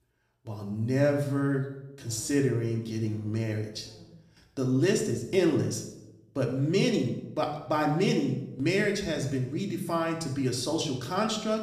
While never considering mm. getting mm. marriage. Mm. The list is endless, but many by, by many, marriage has been redefined to be a social